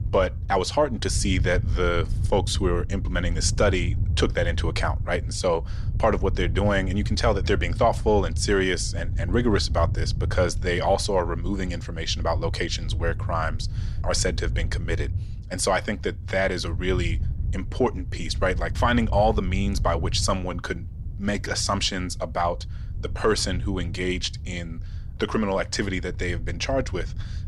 but i was heartened to see that the folks who were implementing the study took that into account right and so part of what they're doing and you can tell that they're being thoughtful and serious and, and rigorous about this because they also are removing information about locations where crimes are said to have been committed and so i think that that is a really important piece right like finding all the means by which someone could make assumptions about the person who engaged in the criminal activity that they have been charged with